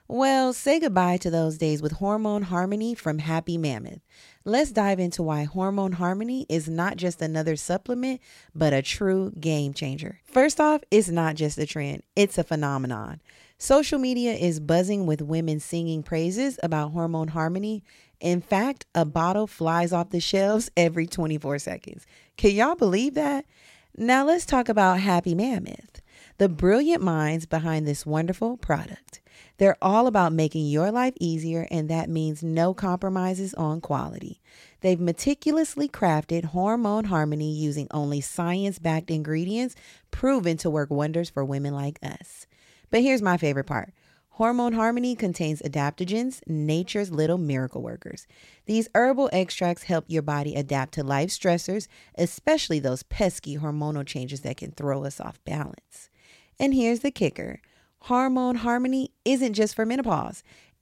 Well, say goodbye to those days with Hormone Harmony from Happy Mammoth. Let's dive into why Hormone Harmony is not just another supplement, but a true game changer. First off, it's not just a trend, it's a phenomenon. Social media is buzzing with women singing praises about Hormone Harmony. In fact, a bottle flies off the shelves every 24 seconds. Can y'all believe that? Now let's talk about Happy Mammoth. The brilliant minds behind this wonderful product. They're all about making your life easier, and that means no compromises on quality. They've meticulously crafted hormone harmony using only science backed ingredients proven to work wonders for women like us. But here's my favorite part Hormone Harmony contains adaptogens, nature's little miracle workers. These herbal extracts help your body adapt to life stressors, especially those pesky hormonal changes that can throw us off balance. And here's the kicker Hormone Harmony isn't just for menopause.